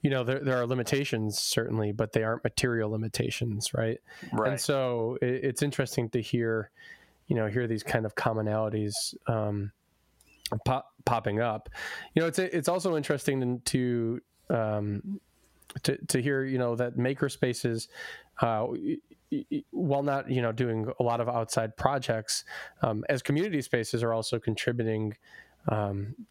you know there, there are limitations certainly but they aren't material limitations right, right. and so it, it's interesting to hear you know hear these kind of commonalities um pop, popping up you know it's it's also interesting to, um, to to hear you know that maker spaces uh while not you know doing a lot of outside projects um, as community spaces are also contributing um,